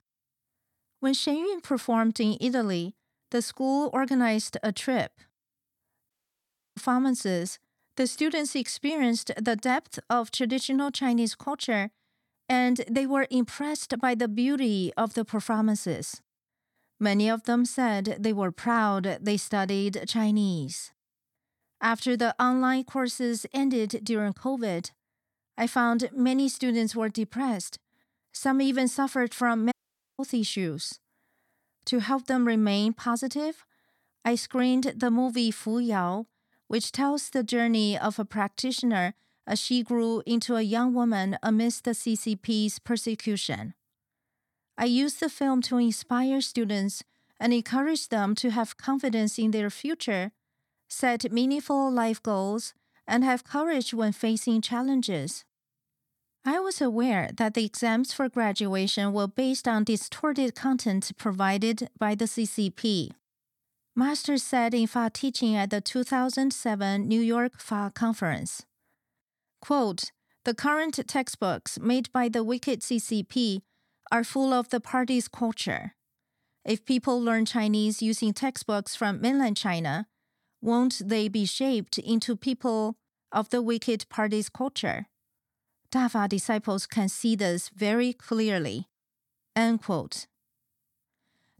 When Shenyun performed in Italy, the school organized a trip. performances, the students experienced the depth of traditional Chinese culture. And they were impressed by the beauty of the performances. Many of them said they were proud they studied Chinese. After the online courses ended during COVID, I found many students were depressed. Some even suffered from mental health issues. To help them remain positive, I screened the movie Fu Yao, which tells the journey of a practitioner. As she grew into a young woman amidst the CCP's persecution. I used the film to inspire students and encourage them to have confidence in their future, set meaningful life goals, and have courage when facing challenges. I was aware that the exams for graduation were based on distorted content provided by the CCP. Master said in FA teaching at the 2007 New York FA conference quote the current textbooks made by the wicked ccp are full of the party's culture if people learn chinese using textbooks from mainland china won't they be shaped into people of the wicked party's culture dafa disciples can see this very clearly End quote